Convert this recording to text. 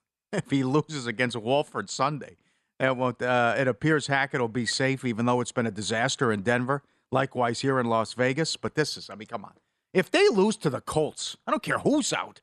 if he loses against Walford Sunday, it, won't, uh, it appears Hackett will be safe, even though it's been a disaster in Denver. Likewise here in Las Vegas, but this is, I mean, come on. If they lose to the Colts, I don't care who's out,